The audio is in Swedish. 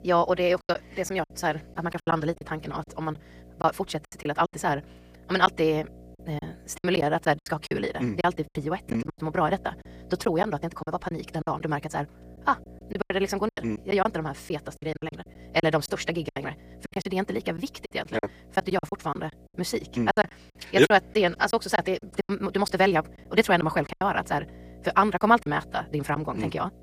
Ja och det är också det som gör så här, att man kan få landa lite i tanken och att om man bara fortsätter se till att allt är så här, ja, men allt alltid Eh, stimulera att så här, du ska ha kul i det. Mm. Det är alltid prio ett, mm. att du måste må bra i detta. Då tror jag ändå att det inte kommer vara panik den dagen du märker att såhär, ah, nu börjar det liksom gå ner. Mm. Jag gör inte de här fetaste grejerna längre. Eller de största giggen längre. För då kanske det är inte är lika viktigt egentligen. Mm. För att du gör fortfarande musik. Mm. Alltså, jag yep. tror att det är, en, alltså också såhär att det, det får, du måste välja, och det tror jag ändå man själv kan göra, att, så här, för Andra kommer alltid mäta din framgång mm. tänker jag